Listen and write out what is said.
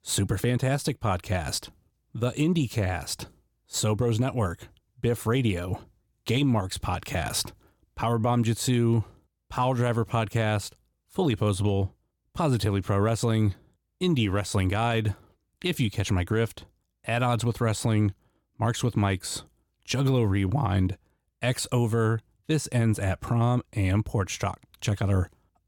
Super Fantastic Podcast, The IndieCast, Sobros Network, Biff Radio. Game Marks Podcast, Powerbomb Jitsu, Power Driver Podcast, Fully Posable, Positively Pro Wrestling, Indie Wrestling Guide, If You Catch My Grift, At Odds with Wrestling, Marks with Mics, Juggalo Rewind, X Over, This Ends at Prom, and Porch Talk. Check out our